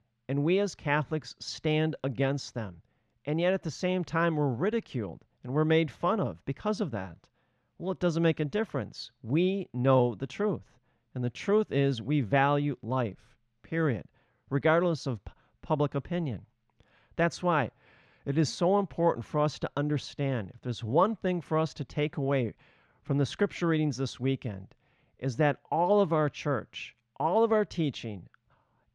And we as Catholics stand against them. And yet, at the same time, we're ridiculed and we're made fun of because of that. Well, it doesn't make a difference. We know the truth. And the truth is, we value life, period, regardless of public opinion. That's why it is so important for us to understand. If there's one thing for us to take away from the scripture readings this weekend, is that all of our church, all of our teaching,